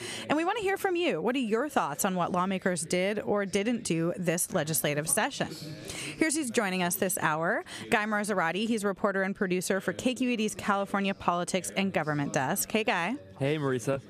And we want to hear from you. What are your thoughts on what lawmakers did or didn't do this legislative session? Here's who's joining us this hour. Guy Marzorati. He's a reporter and producer for KQED's California Politics and Government Desk. Hey, Guy. Hey, Marisa.